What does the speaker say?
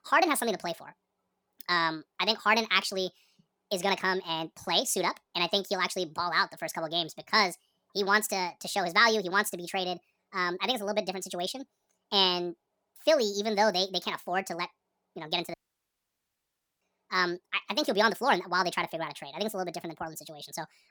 Harden has something to play for. Um I think Harden actually is going to come and play suit up. And I think he'll actually ball out the first couple of games because he wants to, to show his value. He wants to be traded. Um, I think it's a little bit different situation and Philly, even though they, they can't afford to let, you know, get into this Um, I, I think he'll be on the floor while they try to figure out a trade. I think it's a little bit different than Portland's situation. So